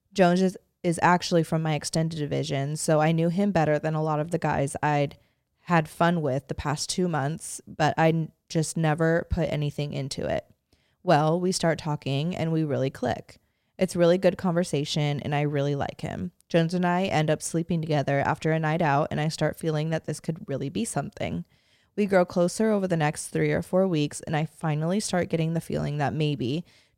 Jones is-, is actually from my extended division, so I knew him better than a lot of the guys I'd. Had fun with the past two months, but I n- just never put anything into it. Well, we start talking and we really click. It's really good conversation, and I really like him. Jones and I end up sleeping together after a night out, and I start feeling that this could really be something. We grow closer over the next three or four weeks, and I finally start getting the feeling that maybe,